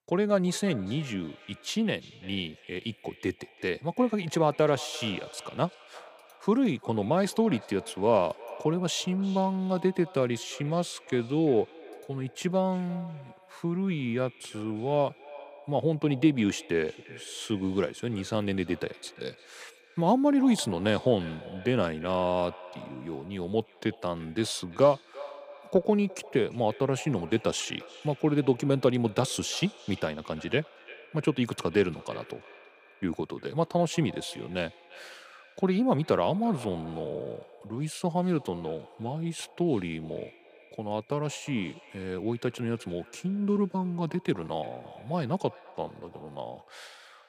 これが2021年に1個出てて、まあ、これが一番新しいやつかな古いこの「マイ・ストーリー」ってやつはこれは新版が出てたりしますけどこの一番古いやつはまあ本当にデビューしてすぐぐらいですよね23年で出たやつで。まあ、あんまりルイスのね、本出ないなーっていうように思ってたんですが、ここに来て、まあ、新しいのも出たし、まあ、これでドキュメンタリーも出すし、みたいな感じで、まあ、ちょっといくつか出るのかなということで、まあ、楽しみですよね。これ今見たらアマゾンのルイス・ハミルトンのマイストーリーも、この新しい生、えー、い立ちのやつも、キンドル版が出てるな前なかったんだけどな